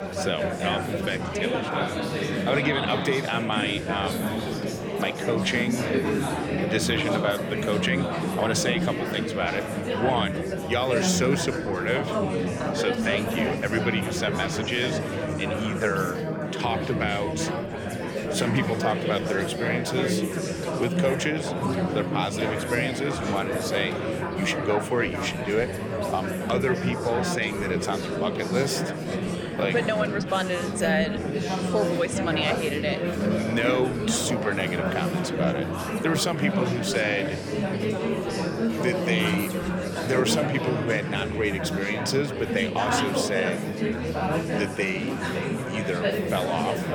so it all comes back to taylor swift i want to give an update on my um my coaching the decision about the coaching i want to say a couple things about it one y'all are so supportive so thank you everybody who sent messages and either talked about some people talked about their experiences with coaches their positive experiences and wanted to say you should go for it you should do it um other people saying that it's on their bucket list like but no one responded and said horrible waste of money i hated it no super negative comments about it there were some people who said that they, there were some people who had not great experiences, but they also said that they either fell off,